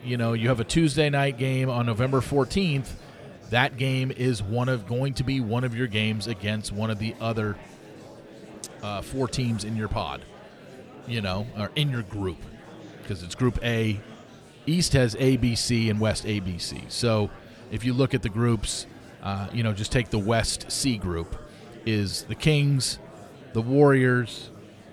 you know you have a tuesday night game on november 14th that game is one of going to be one of your games against one of the other uh, four teams in your pod, you know, or in your group, because it's Group A. East has A, B, C, and West A, B, C. So if you look at the groups, uh, you know, just take the West C group is the Kings, the Warriors,